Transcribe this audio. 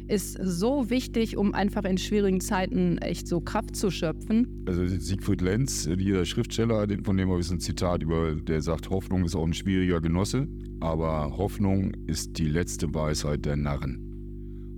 ist so wichtig, um einfach in schwierigen Zeiten echt so Kraft zu schöpfen. Also, Siegfried Lenz, dieser Schriftsteller, von dem habe ich ein Zitat über, der sagt, Hoffnung ist auch ein schwieriger Genosse, aber Hoffnung ist die letzte Weisheit der Narren.